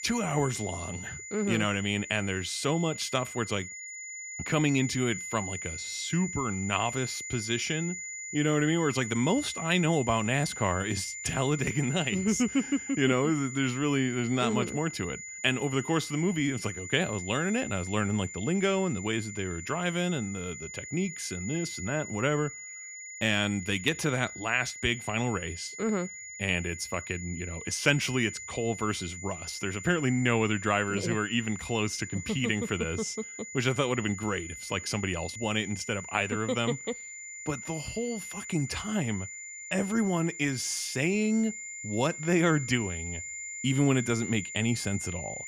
Two hours long, mm-hmm. you know what I mean, and there's so much stuff where it's like coming into it from like a super novice position, you know what I mean, where it's like the most I know about NASCAR is Talladega Nights, you know. There's really there's not mm-hmm. much more to it, and over the course of the movie, it's like okay, I was learning it, and I was learning like the lingo and the ways that they were driving and the the techniques and this and that and whatever, and they get to that last big final race. Mm-hmm and it's fucking you know essentially it's cole versus rust there's apparently no other drivers who are even close to competing for this which i thought would have been great if like somebody else won it instead of either of them but the whole fucking time everyone is saying what they are doing even when it doesn't make any sense at all